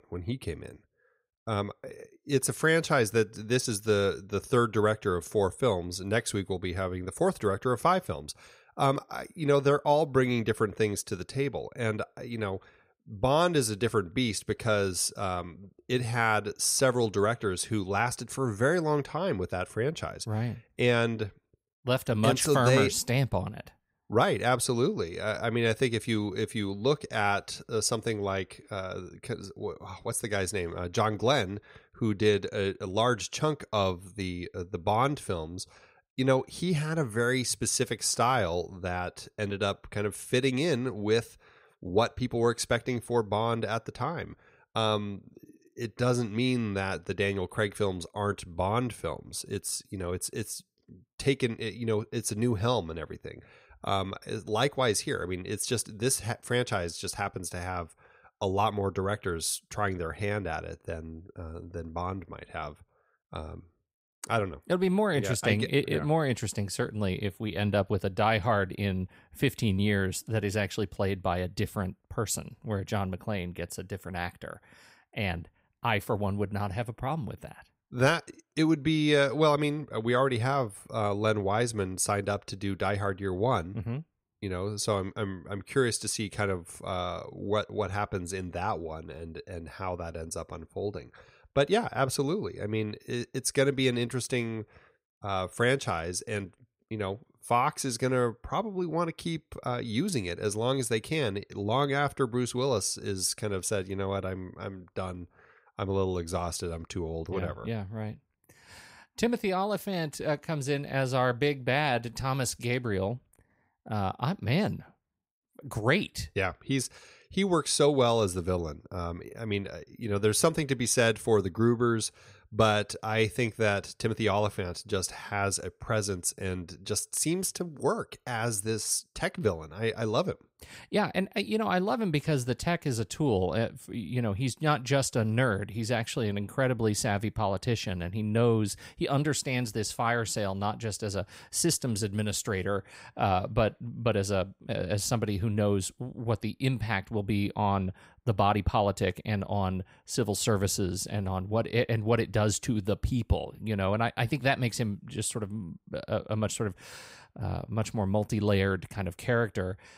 when he came in. Um, it's a franchise that this is the, the third director of four films. And next week, we'll be having the fourth director of five films. Um, I, you know, they're all bringing different things to the table. And, you know, Bond is a different beast because um, it had several directors who lasted for a very long time with that franchise. Right. And left a much so firmer they, stamp on it. Right, absolutely. I, I mean, I think if you if you look at uh, something like uh, cause, what's the guy's name? Uh, John Glenn, who did a, a large chunk of the uh, the Bond films, you know he had a very specific style that ended up kind of fitting in with what people were expecting for Bond at the time. Um, it doesn't mean that the Daniel Craig films aren't bond films. it's you know it's it's taken it, you know it's a new helm and everything um likewise here i mean it's just this ha- franchise just happens to have a lot more directors trying their hand at it than uh, than bond might have um i don't know it'd be more interesting yeah, get, yeah. it, it, more interesting certainly if we end up with a diehard in 15 years that is actually played by a different person where john mcclain gets a different actor and i for one would not have a problem with that that it would be uh, well. I mean, we already have uh, Len Wiseman signed up to do Die Hard Year One. Mm-hmm. You know, so I'm I'm I'm curious to see kind of uh, what what happens in that one and, and how that ends up unfolding. But yeah, absolutely. I mean, it, it's going to be an interesting uh, franchise, and you know, Fox is going to probably want to keep uh, using it as long as they can, long after Bruce Willis is kind of said, you know what, I'm I'm done. I'm a little exhausted. I'm too old. Whatever. Yeah, yeah right. Timothy Oliphant uh, comes in as our big bad Thomas Gabriel. Uh I'm, Man, great. Yeah, he's he works so well as the villain. Um I mean, you know, there's something to be said for the Grubers. But I think that Timothy Oliphant just has a presence and just seems to work as this tech villain. I I love him. Yeah, and you know I love him because the tech is a tool. You know he's not just a nerd. He's actually an incredibly savvy politician, and he knows he understands this fire sale not just as a systems administrator, uh, but but as a as somebody who knows what the impact will be on. The body politic, and on civil services, and on what it, and what it does to the people, you know, and I, I think that makes him just sort of a, a much sort of uh, much more multi layered kind of character,